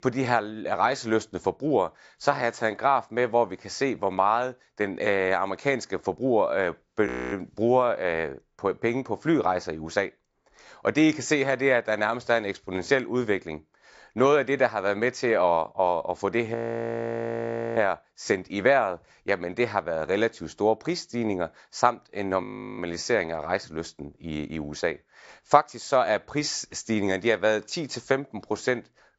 på de her rejseløstende forbrugere, så har jeg taget en graf med, hvor vi kan se, hvor meget den øh, amerikanske forbruger øh, bruger øh, på, penge på flyrejser i USA. Og det I kan se her, det er, at der nærmest er en eksponentiel udvikling. Noget af det, der har været med til at, at, at få det her sendt i vejret, jamen det har været relativt store prisstigninger, samt en normalisering af rejseløsten i, i USA. Faktisk så er prisstigningerne, de har været 10-15%, procent.